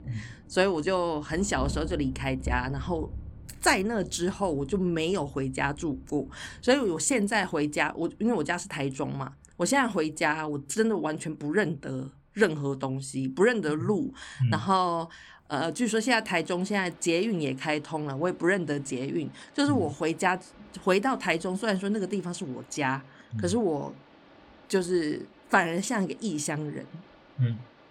、嗯，所以我就很小的时候就离开家，然后在那之后我就没有回家住过，所以我现在回家，我因为我家是台中嘛。我现在回家，我真的完全不认得任何东西，不认得路。嗯、然后，呃，据说现在台中现在捷运也开通了，我也不认得捷运。就是我回家、嗯、回到台中，虽然说那个地方是我家，嗯、可是我就是反而像一个异乡人。嗯